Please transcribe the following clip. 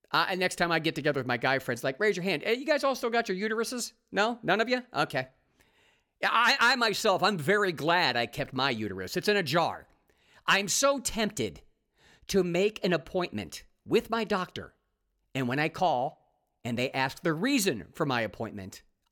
Uh, and next time I get together with my guy friends, like raise your hand. Hey, you guys all still got your uteruses? No, none of you? Okay. I, I myself i'm very glad i kept my uterus it's in a jar i'm so tempted to make an appointment with my doctor and when i call and they ask the reason for my appointment